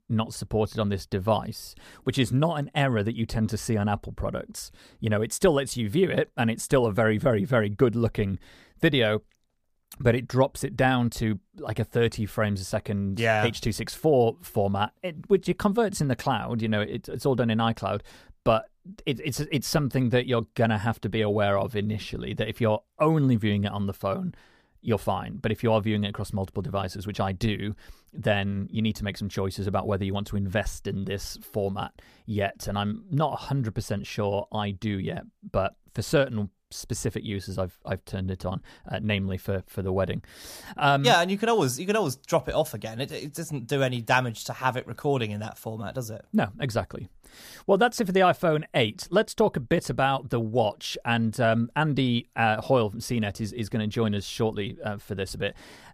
not supported on this device, which is not an error that you tend to see on Apple products. You know, it still lets you view it, and it's still a very, very, very good-looking video, but it drops it down to like a thirty frames a second h yeah. H264 format, which it converts in the cloud. You know, it's all done in iCloud, but it's it's something that you're gonna have to be aware of initially. That if you're only viewing it on the phone. You're fine. But if you are viewing it across multiple devices, which I do, then you need to make some choices about whether you want to invest in this format yet. And I'm not 100% sure I do yet, but for certain. Specific uses I've, I've turned it on, uh, namely for, for the wedding. Um, yeah, and you can always you can always drop it off again. It, it doesn't do any damage to have it recording in that format, does it? No, exactly. Well, that's it for the iPhone eight. Let's talk a bit about the watch. And um, Andy uh, Hoyle from CNET is is going to join us shortly uh, for this a bit.